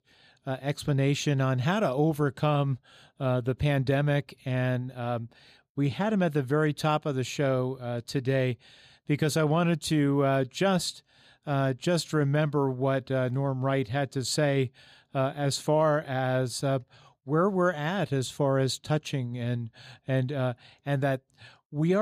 uh, explanation on how to overcome uh, the pandemic and um, we had him at the very top of the show uh, today because i wanted to uh, just uh, just remember what uh, norm wright had to say uh, as far as uh, where we're at as far as touching and and uh, and that we